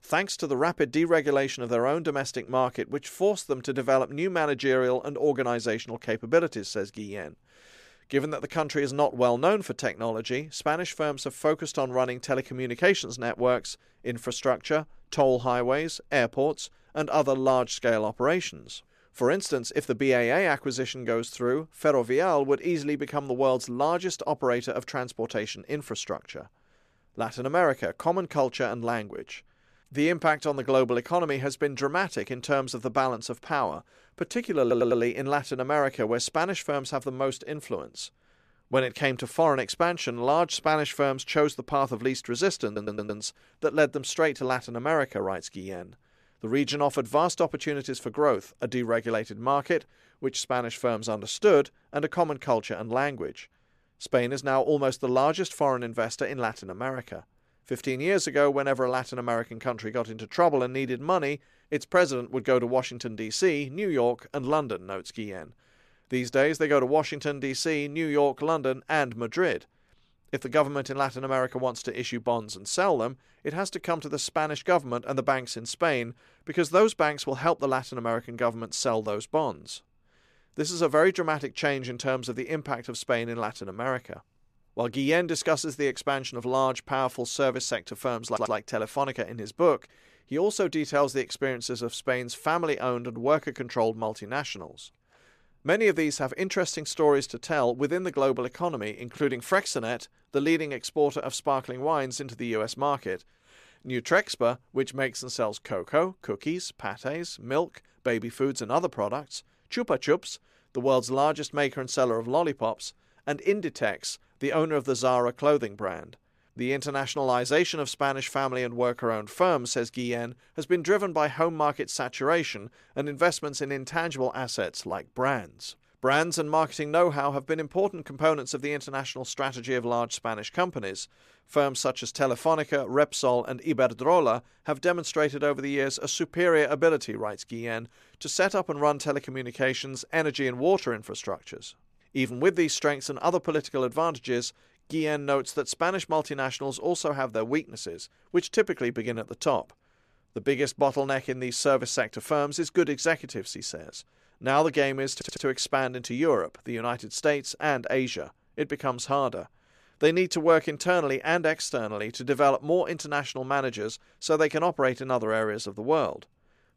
thanks to the rapid deregulation of their own domestic market, which forced them to develop new managerial and organizational capabilities, says Guillén. Given that the country is not well known for technology, Spanish firms have focused on running telecommunications networks, infrastructure, toll highways, airports, and other large-scale operations. For instance, if the BAA acquisition goes through, Ferrovial would easily become the world's largest operator of transportation infrastructure. Latin America, common culture and language. The impact on the global economy has been dramatic in terms of the balance of power, particularly in Latin America where Spanish firms have the most influence. When it came to foreign expansion, large Spanish firms chose the path of least resistance that led them straight to Latin America, writes Guillén. The region offered vast opportunities for growth, a deregulated market, which Spanish firms understood, and a common culture and language. Spain is now almost the largest foreign investor in Latin America. Fifteen years ago, whenever a Latin American country got into trouble and needed money, its president would go to Washington, D.C., New York, and London, notes Guillén. These days, they go to Washington, D.C., New York, London, and Madrid. If the government in Latin America wants to issue bonds and sell them, it has to come to the Spanish government and the banks in Spain, because those banks will help the Latin American government sell those bonds. This is a very dramatic change in terms of the impact of Spain in Latin America. While Guillen discusses the expansion of large, powerful service sector firms like Telefonica in his book, he also details the experiences of Spain's family-owned and worker-controlled multinationals. Many of these have interesting stories to tell within the global economy, including Frexenet, the leading exporter of sparkling wines into the US market, Nutrexper, which makes and sells cocoa, cookies, pâtés, milk, baby foods and other products, Chupa Chups, the world's largest maker and seller of lollipops, and Inditex, the owner of the Zara clothing brand. The internationalization of Spanish family and worker owned firms, says Guillen, has been driven by home market saturation and investments in intangible assets like brands. Brands and marketing know how have been important components of the international strategy of large Spanish companies. Firms such as Telefonica, Repsol, and Iberdrola have demonstrated over the years a superior ability, writes Guillen, to set up and run telecommunications, energy, and water infrastructures. Even with these strengths and other political advantages, Guillen notes that Spanish multinationals also have their weaknesses, which typically begin at the top. The biggest bottleneck in these service sector firms is good executives, he says. Now the game is to expand into Europe, the United States and Asia. It becomes harder. They need to work internally and externally to develop more international managers so they can operate in other areas of the world.